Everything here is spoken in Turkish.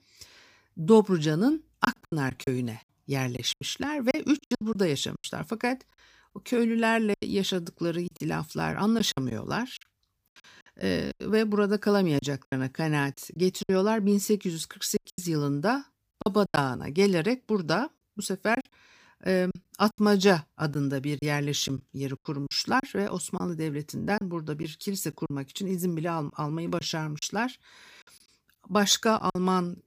Dobruca'nın Akpınar köyüne yerleşmişler ve 3 yıl burada yaşamışlar. Fakat o köylülerle yaşadıkları itilaflar anlaşamıyorlar. Ee, ve burada kalamayacaklarına kanaat getiriyorlar. 1848 yılında Baba Dağı'na gelerek burada bu sefer e, Atmaca adında bir yerleşim yeri kurmuşlar ve Osmanlı devletinden burada bir kilise kurmak için izin bile al- almayı başarmışlar başka Alman